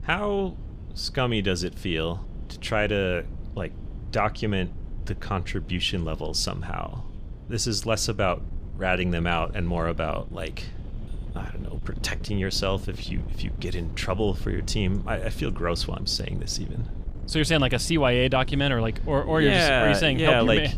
How scummy does it feel to try to like document the contribution level somehow this is less about ratting them out and more about like i don't know protecting yourself if you if you get in trouble for your team i, I feel gross while i'm saying this even so you're saying like a cya document or like or or you're saying